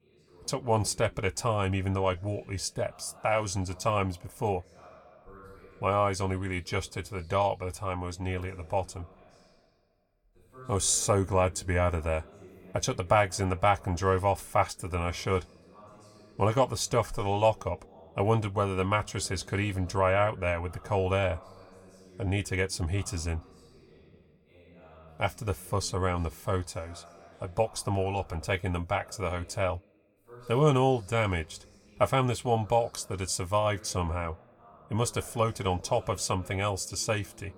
i took one step at a time even though i'd walked these steps thousands of times before my eyes only really adjusted to the dark by the time I was nearly at the bottom. I was so glad to be out of there. I took the bags in the back and drove off faster than I should. When I got the stuff to the lockup, I wondered whether the mattresses could even dry out there with the cold air. I'd need to get some heaters in. After the fuss around the photos, I boxed them all up and taken them back to the hotel. They weren't all damaged. I found this one box that had survived somehow. It must have floated on top of something else to safety.